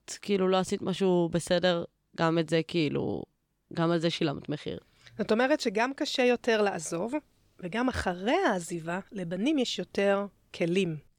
כאילו לא עשית משהו בסדר, גם את זה כאילו... גם על זה שילמת מחיר. זאת אומרת שגם קשה יותר לעזוב, וגם אחרי העזיבה, לבנים יש יותר כלים.